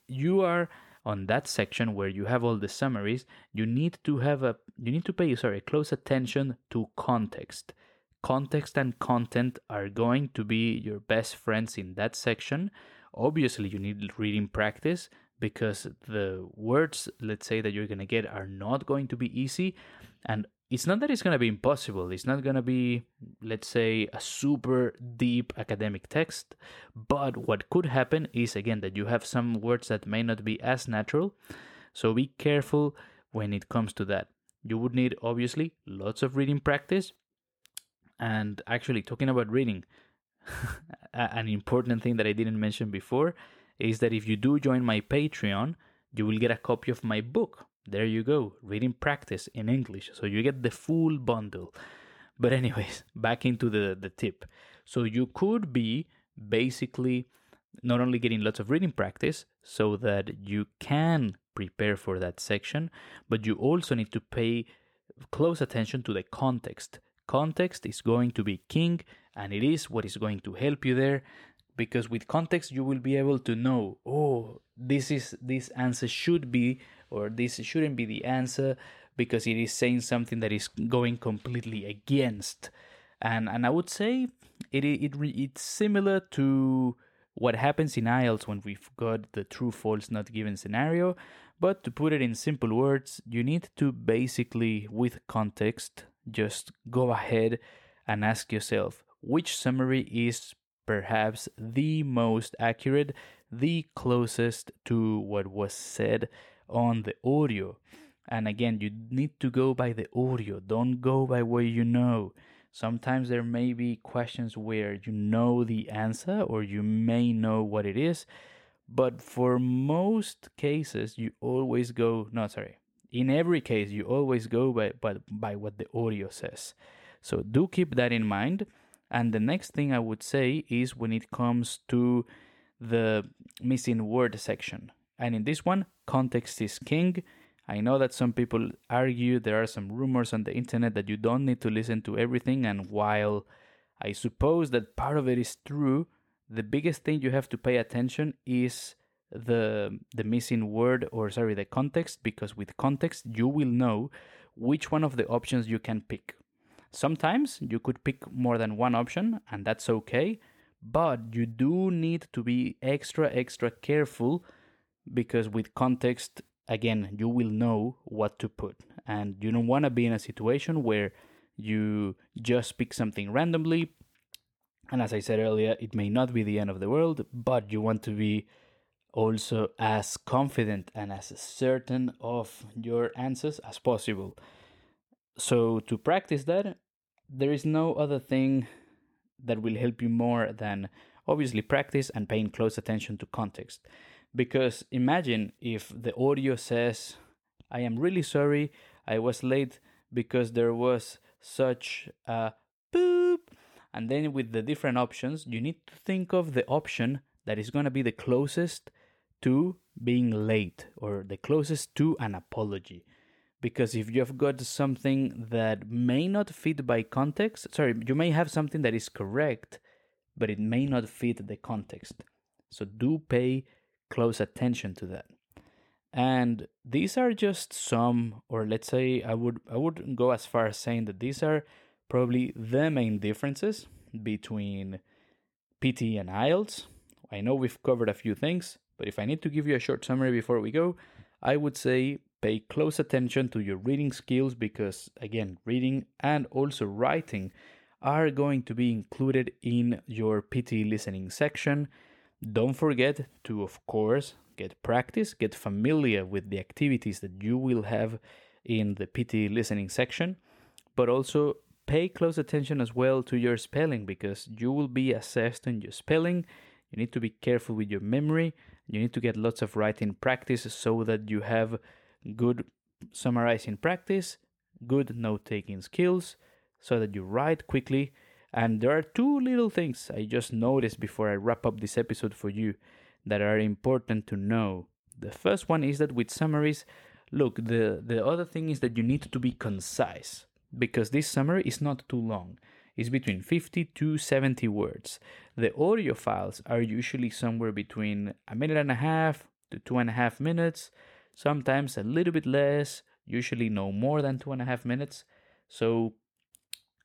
you are on that section where you have all the summaries you need to have a you need to pay sorry close attention to context context and content are going to be your best friends in that section Obviously, you need reading practice because the words, let's say, that you're gonna get are not going to be easy. And it's not that it's gonna be impossible, it's not gonna be, let's say, a super deep academic text. But what could happen is, again, that you have some words that may not be as natural. So be careful when it comes to that. You would need, obviously, lots of reading practice. And actually, talking about reading, An important thing that I didn't mention before is that if you do join my Patreon, you will get a copy of my book. There you go, Reading Practice in English. So you get the full bundle. But, anyways, back into the, the tip. So you could be basically not only getting lots of reading practice so that you can prepare for that section, but you also need to pay close attention to the context. Context is going to be king, and it is what is going to help you there, because with context you will be able to know. Oh, this is this answer should be, or this shouldn't be the answer, because it is saying something that is going completely against. And and I would say it, it, it it's similar to what happens in IELTS when we've got the true false not given scenario. But to put it in simple words, you need to basically with context just go ahead and ask yourself which summary is perhaps the most accurate the closest to what was said on the audio and again you need to go by the audio don't go by what you know sometimes there may be questions where you know the answer or you may know what it is but for most cases you always go not sorry in every case, you always go by, by by what the audio says, so do keep that in mind. And the next thing I would say is when it comes to the missing word section, and in this one, context is king. I know that some people argue there are some rumors on the internet that you don't need to listen to everything, and while I suppose that part of it is true, the biggest thing you have to pay attention is the the missing word or sorry the context because with context you will know which one of the options you can pick sometimes you could pick more than one option and that's okay but you do need to be extra extra careful because with context again you will know what to put and you don't want to be in a situation where you just pick something randomly and as i said earlier it may not be the end of the world but you want to be also as confident and as certain of your answers as possible so to practice that there is no other thing that will help you more than obviously practice and paying close attention to context because imagine if the audio says i am really sorry i was late because there was such a poop and then with the different options you need to think of the option that is going to be the closest to being late or the closest to an apology because if you have got something that may not fit by context sorry you may have something that is correct but it may not fit the context so do pay close attention to that and these are just some or let's say i would i would go as far as saying that these are probably the main differences between pt and ielts I know we've covered a few things, but if I need to give you a short summary before we go, I would say pay close attention to your reading skills because again, reading and also writing are going to be included in your PT listening section. Don't forget to, of course, get practice, get familiar with the activities that you will have in the PTE listening section, but also pay close attention as well to your spelling because you will be assessed in your spelling. You need to be careful with your memory. You need to get lots of writing practice so that you have good summarizing practice, good note taking skills, so that you write quickly. And there are two little things I just noticed before I wrap up this episode for you that are important to know. The first one is that with summaries, look, the, the other thing is that you need to be concise because this summary is not too long is between 50 to 70 words. the audio files are usually somewhere between a minute and a half to two and a half minutes, sometimes a little bit less, usually no more than two and a half minutes. so